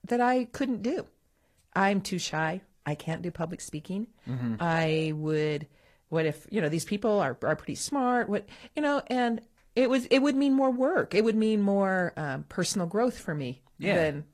that I couldn't do. I'm too shy. I can't do public speaking. Mm-hmm. I would. What if you know these people are, are pretty smart? What you know? And it was. It would mean more work. It would mean more um, personal growth for me yeah. than